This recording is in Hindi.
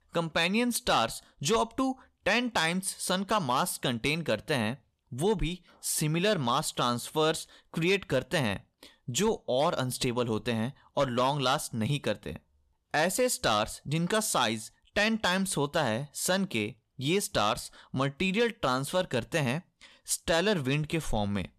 कंपेनियन स्टार्स जो अब टू टेन टाइम्स सन का मास कंटेन करते हैं वो भी सिमिलर मास ट्रांसफर्स क्रिएट करते हैं जो और अनस्टेबल होते हैं और लॉन्ग लास्ट नहीं करते ऐसे स्टार्स जिनका साइज टेन टाइम्स होता है सन के ये स्टार्स मटेरियल ट्रांसफर करते हैं स्टेलर विंड के फॉर्म में